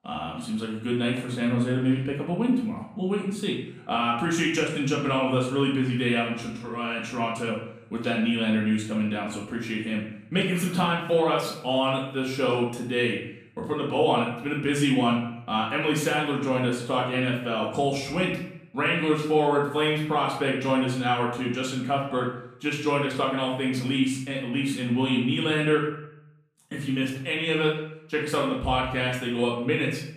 Uh, seems like a good night for San Jose to maybe pick up a win tomorrow. We'll wait and see. Uh, appreciate Justin jumping on with us. Really busy day out in Toronto with that Nylander news coming down. So appreciate him making some time for us on the show today. We're putting a bow on it. It's been a busy one. Uh, Emily Sadler joined us to talk NFL. Cole Schwint, Wranglers forward. Flames prospect joined us an hour or two. Justin Cuthbert just joined us talking all things Leafs, Leafs and William Nylander. If you missed any of it, Check us out on the podcast. They go up minutes